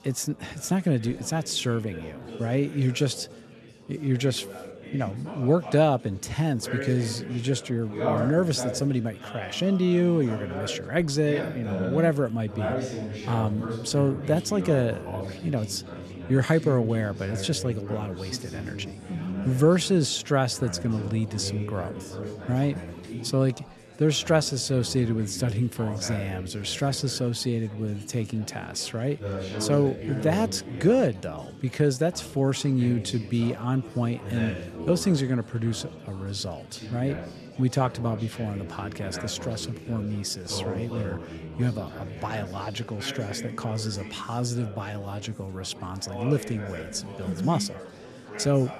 it's it's not going to do it's not serving you right you're just you're just you know worked up intense because you just you're you're nervous that somebody might crash into you or you're going to miss your exit you know mm-hmm. or whatever it might be um so that's like a you know it's you're hyper aware but it's just like a lot of wasted energy mm-hmm. versus stress that's going to lead to some growth right so like there's stress associated with studying for exams or stress associated with taking tests right so that's good though, because that's forcing you to be on point and those things are going to produce a result, right? We talked about before on the podcast the stress of hormesis, right? Where you have a, a biological stress that causes a positive biological response, like lifting weights, it builds mm-hmm. muscle. So,